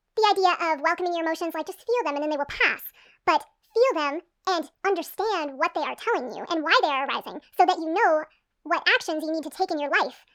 the idea of welcoming your emotions, like just feel them and then they will pass, but feel them and. Understand what they are telling you and why they are arising so that you know what actions you need to take in your life